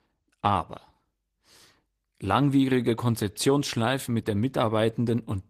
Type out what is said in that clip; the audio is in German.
Aber langwierige Konzeptionsschleife mit der Mitarbeitenden und